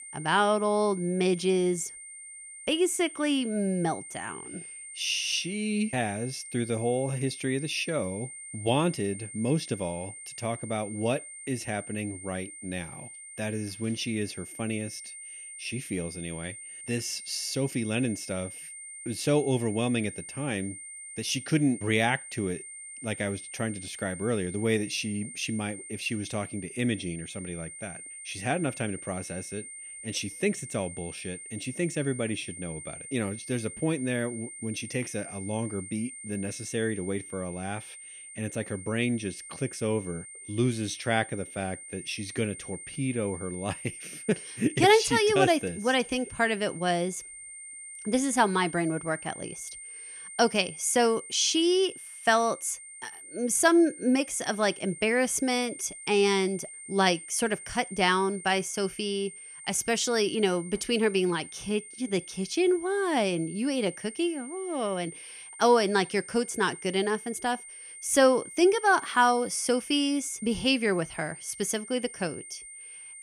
about old Midge's basically meltdown? She has, through the whole history of the show, wanted most of all to talk about what is happening right now. That is when she is her funniest. She feels, anyway. This Sophie Lennon stuff was so overwhelming at the time. That she couldn't react to it like I was trying to describe earlier. The way that she she might if she was talking to Imogene or somebody like that. She's had enough time to process it, and she thinks it's all bullshit. And she thinks everybody should know about it. You know, there's a point there when she takes a a longer beat than necessary to wait for a laugh, and it's like her brain just clicks over, loses track of the fact that she's gonna torpedo her life. Can I tell you what I what I think? Part of it was this is how my brain would work, at least okay so she felt uh, some mix of like embarrassment and like sort of cut down by sophie especially you know between her being like kid Kitch- the kitchen why and you ate a cookie oh and oh and like your coat's not good enough and stuff so think about how sophie's behavior with her specifically the coat